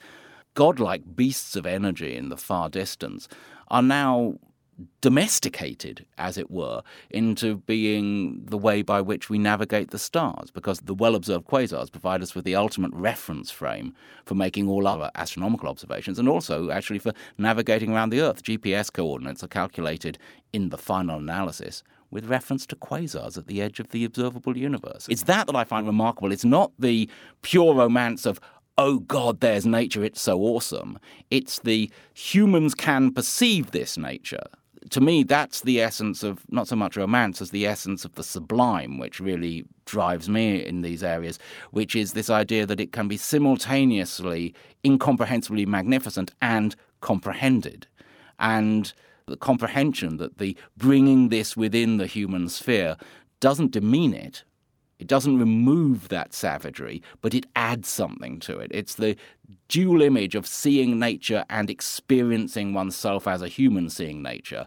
godlike beasts of energy in the far distance are now Domesticated, as it were, into being the way by which we navigate the stars, because the well observed quasars provide us with the ultimate reference frame for making all other astronomical observations and also actually for navigating around the Earth. GPS coordinates are calculated in the final analysis with reference to quasars at the edge of the observable universe. It's that that I find remarkable. It's not the pure romance of, oh God, there's nature, it's so awesome. It's the humans can perceive this nature. To me, that's the essence of not so much romance as the essence of the sublime, which really drives me in these areas, which is this idea that it can be simultaneously incomprehensibly magnificent and comprehended. And the comprehension, that the bringing this within the human sphere doesn't demean it. It doesn't remove that savagery, but it adds something to it. It's the dual image of seeing nature and experiencing oneself as a human seeing nature